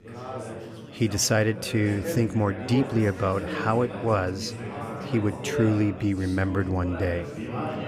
he decided to think more deeply about how it was he would truly be remembered one day.